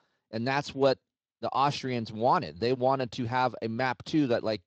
and that's what the Austrians wanted. They wanted to have a map two that like